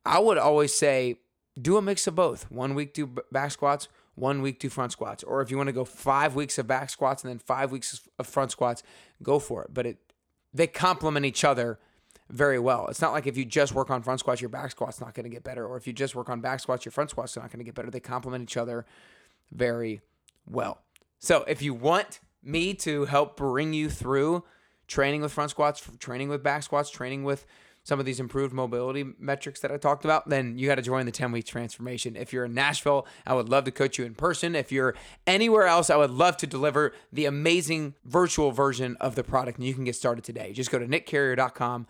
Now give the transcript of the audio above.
I would always say do a mix of both. One week do back squats, one week do front squats. Or if you want to go five weeks of back squats and then five weeks of front squats, go for it. But it they complement each other very well. It's not like if you just work on front squats, your back squats not gonna get better, or if you just work on back squats, your front squats are not gonna get better. They complement each other very well. So if you want me to help bring you through training with front squats, training with back squats, training with some of these improved mobility metrics that i talked about then you got to join the 10 week transformation if you're in nashville i would love to coach you in person if you're anywhere else i would love to deliver the amazing virtual version of the product and you can get started today just go to nickcarrier.com